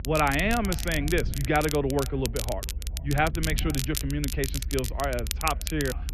What I am is saying this you got to go to work a little bit harder. You have to make sure that your communication skills are at a top tier